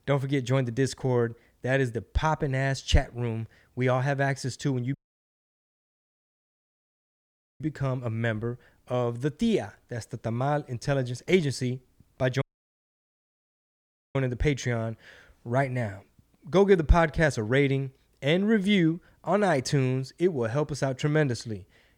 Don't forget join the discord. That is the popping ass chat room we all have access to when you become a member of the TIA. That's the Tamal Intelligence Agency by joining the Patreon right now. Go give the podcast a rating and review on iTunes. It will help us out tremendously.